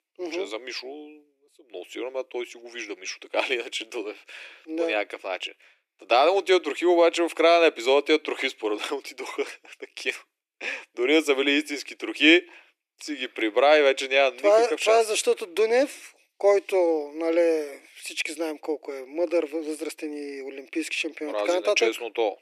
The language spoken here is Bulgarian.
Че за Мишо не много сигурен, а той си го вижда Мишо така или иначе до да, yeah. по някакъв начин. Да, да му ти трохи, обаче в края на епизода ти трохи според мен от такива. на кино. Дори да са били истински трохи, си ги прибра и вече няма това, никакъв част. Това, е, това е защото Дунев, който нали, всички знаем колко е мъдър, възрастен и олимпийски шампион.